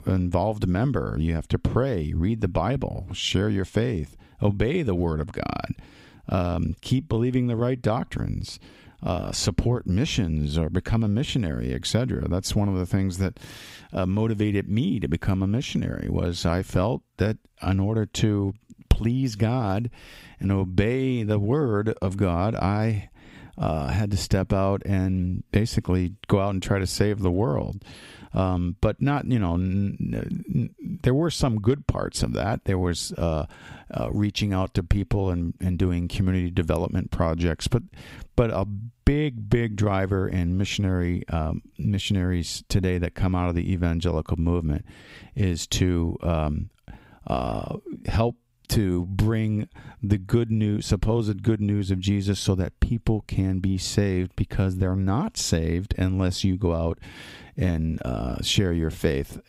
involved member you have to pray read the bible share your faith obey the word of god um, keep believing the right doctrines uh, support missions or become a missionary etc that's one of the things that uh, motivated me to become a missionary was i felt that in order to please god and obey the word of god i uh, had to step out and basically go out and try to save the world, um, but not you know n- n- n- there were some good parts of that. There was uh, uh, reaching out to people and, and doing community development projects, but but a big big driver in missionary uh, missionaries today that come out of the evangelical movement is to um, uh, help to bring. The good news, supposed good news of Jesus, so that people can be saved, because they're not saved unless you go out and uh, share your faith